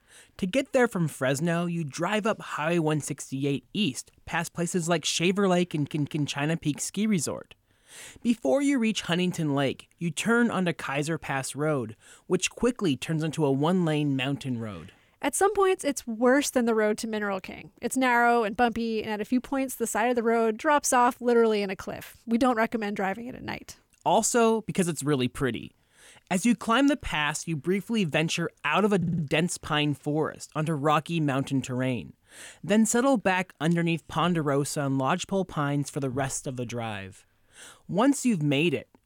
To get there from Fresno, you drive up Highway 168 east past places like Shaver Lake and China Peak Ski Resort. Before you reach Huntington Lake, you turn onto Kaiser Pass Road, which quickly turns into a one lane mountain road. At some points, it's worse than the road to Mineral King. It's narrow and bumpy, and at a few points, the side of the road drops off literally in a cliff. We don't recommend driving it at night. Also, because it's really pretty. As you climb the pass, you briefly venture out of a dense pine forest onto rocky mountain terrain, then settle back underneath ponderosa and lodgepole pines for the rest of the drive. Once you've made it,